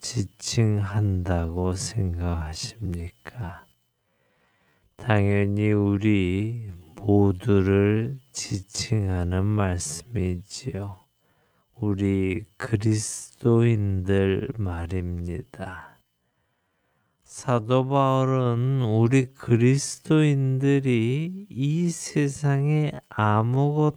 지칭한다고 생각하십니까? 당연히 우리 모두를 지칭하는 말씀이지요. 우리 그리스도인들 말입니다. 사도 바울은 우리 그리스도인들이 이 세상에